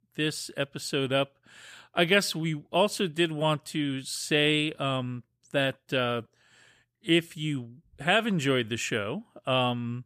this episode up, I guess we also did want to say um, that uh, if you have enjoyed the show, um,